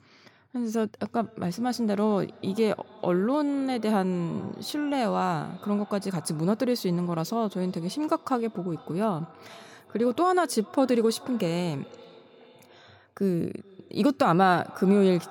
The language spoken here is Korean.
음. 그래서 아까 말씀하신 대로 이게 언론에 대한 신뢰와 그런 것까지 같이 무너뜨릴 수 있는 거라서 저희는 되게 심각하게 보고 있고요. 그리고 또 하나 짚어드리고 싶은 게그 이것도 아마 금요일